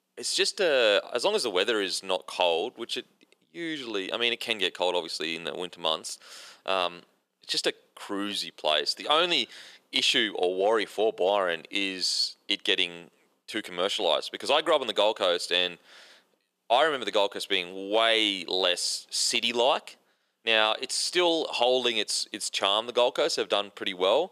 it's just a as long as the weather is not cold, which it usually. I mean, it can get cold, obviously, in the winter months. Um, it's just a cruisy place. The only issue or worry for Byron is it getting too commercialized. Because I grew up on the Gold Coast, and I remember the Gold Coast being way less city like. Now it's still holding its its charm. The Gold Coast have done pretty well,